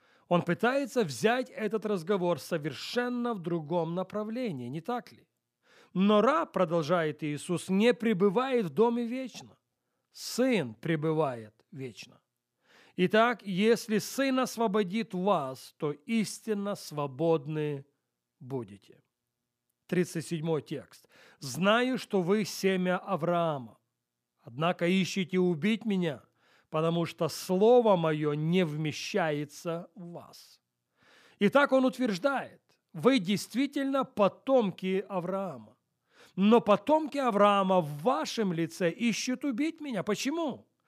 Он пытается взять этот разговор совершенно в другом направлении, не так ли? Но раб, продолжает Иисус, не пребывает в доме вечно. Сын пребывает вечно. Итак, если Сын освободит вас, то истинно свободны будете». 37 текст. «Знаю, что вы семя Авраама, однако ищите убить меня, потому что слово мое не вмещается в вас». Итак, так он утверждает, вы действительно потомки Авраама. Но потомки Авраама в вашем лице ищут убить меня. Почему?